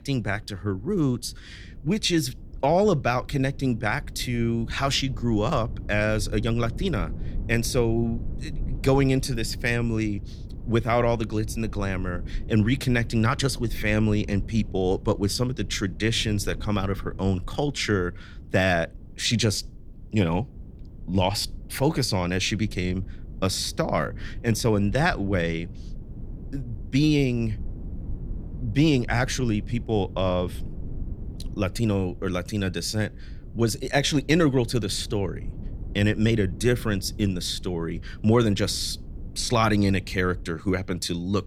back to her roots, which is all about connecting back to how she grew up as a young latina and so going into this family without all the glitz and the glamour and reconnecting not just with family and people but with some of the traditions that come out of her own culture that she just you know lost focus on as she became a star and so in that way being being actually people of Latino or Latina descent was actually integral to the story, and it made a difference in the story more than just slotting in a character who happened to